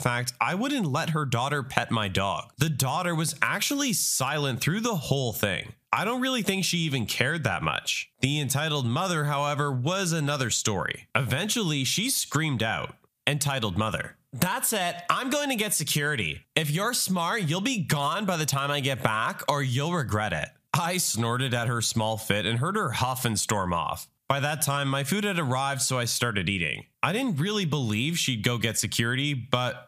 fact I wouldn't let her daughter pet my dog. The daughter was actually silent through the whole thing. I don't really think she even cared that much. The entitled mother, however, was another story. Eventually, she screamed out, Entitled mother. That's it, I'm going to get security. If you're smart, you'll be gone by the time I get back, or you'll regret it. I snorted at her small fit and heard her huff and storm off. By that time, my food had arrived, so I started eating. I didn't really believe she'd go get security, but